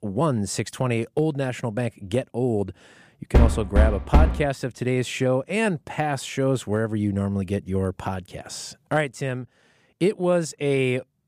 Old National Bank. Get old. You can also grab a podcast of today's show and past shows wherever you normally get your podcasts. All right, Tim. It was a